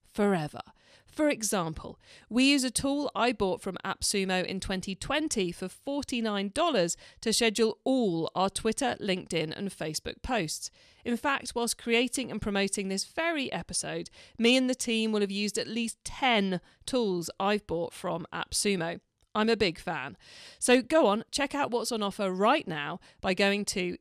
Forever. For example, we use a tool I bought from AppSumo in 2020 for $49 to schedule all our Twitter, LinkedIn, and Facebook posts. In fact, whilst creating and promoting this very episode, me and the team will have used at least 10 tools I've bought from AppSumo. I'm a big fan. So go on, check out what's on offer right now by going to